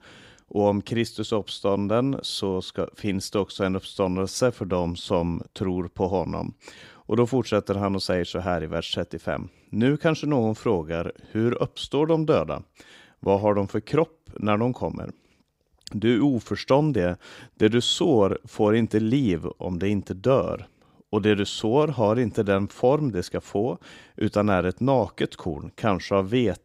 Och om Kristus uppstånden så ska, finns det också en uppståndelse för de som tror på honom. Och då fortsätter han och säger så här i vers 35. Nu kanske någon frågar, hur uppstår de döda? Vad har de för kropp när de kommer? Du oförstånd det du sår får inte liv om det inte dör, och det du sår har inte den form det ska få, utan är ett naket korn, kanske av